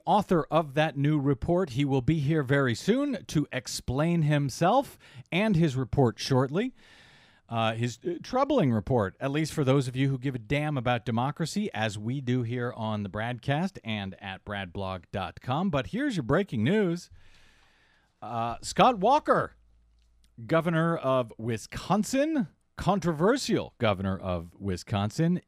author of that new report he will be here very soon to explain himself and his report shortly uh, his troubling report at least for those of you who give a damn about democracy as we do here on the broadcast and at bradblog.com but here's your breaking news uh, scott walker governor of wisconsin Controversial governor of Wisconsin